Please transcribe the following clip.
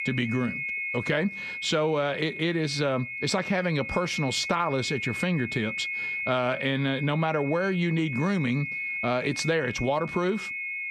to be groomed OK, so uh, it, it is um, it's like having a personal stylus at your fingertips uh, and uh, no matter where you need grooming, uh, it's there. It's waterproof.